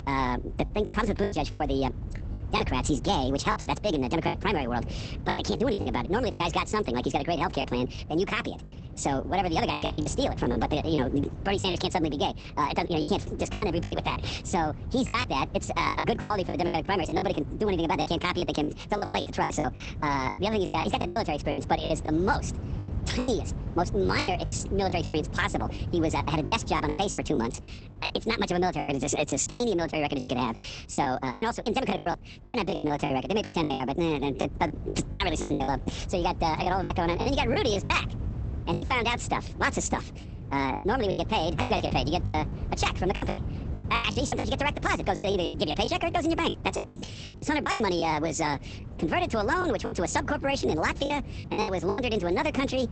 the thing, the problems with Buttigieg for the uh, Democrats, he's gay, which helps. That's big in the Democratic primary world. But they can't do anything about it. Normally, if a guy's got something, like he's got a great health care plan, then you copy it. So, whatever the other guy's got, you just steal it from him, but the you know Bernie Sanders can't suddenly be gay uh, it doesn't you know you can't just con everybody with that, so he's got that it's uh, a good quality for the democratic primaries, and nobody can do anything about it they can't copy it they can it's a little late to try so uh, the other thing he's got he's got that military experience, but it is the most tiniest. Most minor ex- military experience possible. He was uh, had a desk job on a base for two months. It's not much of a military record. It's just, it's as just tiny a military record as you could have. So, uh, and also in the democratic world, they're not big on military record. They may pretend they are, but eh, they're, they're, they're not really something they love. So you got, uh, I got all of that going on, and then you got Rudy is back, and he found out stuff, lots of stuff. Uh, normally, when you get paid, how do you guys get paid? You get uh, a check from the company. Actually, sometimes you get direct deposit. Goes, they either give you a paycheck or it goes in your bank. That's it. This Hunter Biden money uh, was uh, converted to a loan, which went to a sub corporation in Latvia, and then it was laundered into another country.